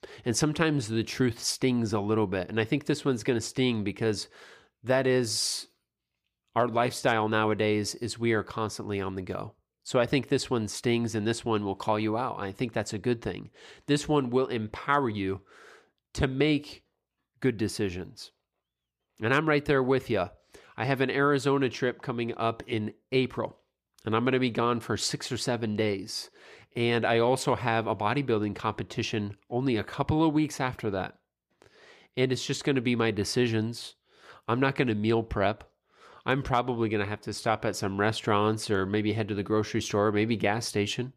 and sometimes the truth stings a little bit. And I think this one's gonna sting because that is our lifestyle nowadays. Is we are constantly on the go. So, I think this one stings and this one will call you out. I think that's a good thing. This one will empower you to make good decisions. And I'm right there with you. I have an Arizona trip coming up in April, and I'm going to be gone for six or seven days. And I also have a bodybuilding competition only a couple of weeks after that. And it's just going to be my decisions. I'm not going to meal prep. I'm probably going to have to stop at some restaurants or maybe head to the grocery store, maybe gas station.